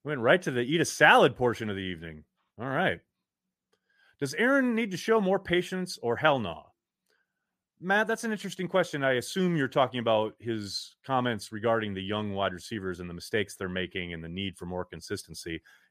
Went right to the eat a salad portion of the evening. All right. Does Aaron need to show more patience or hell no. Matt, that's an interesting question. I assume you're talking about his comments regarding the young wide receivers and the mistakes they're making and the need for more consistency.